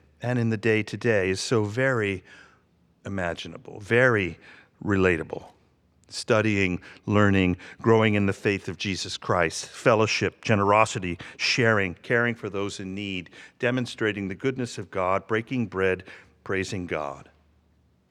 and in the day today is so very imaginable very relatable Studying, learning, growing in the faith of Jesus Christ, fellowship, generosity, sharing, caring for those in need, demonstrating the goodness of God, breaking bread, praising God.